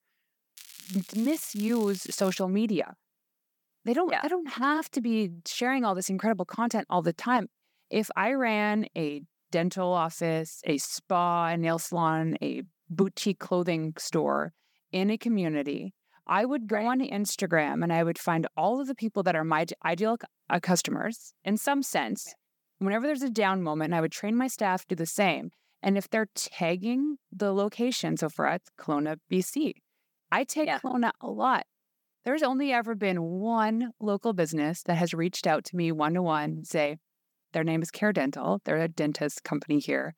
misuse social media. They don't, I yeah. don't have to be sharing all this incredible content all the time. If I ran a Dental office, a spa, a nail salon, a boutique clothing store in a community. I would go on Instagram and I would find all of the people that are my ideal customers. In some sense, whenever there's a down moment, I would train my staff to do the same. And if they're tagging the location, so for us, Kelowna, BC, I take yeah. Kelowna a lot. There's only ever been one local business that has reached out to me one to one say. Their name is Care Dental. They're a dentist company here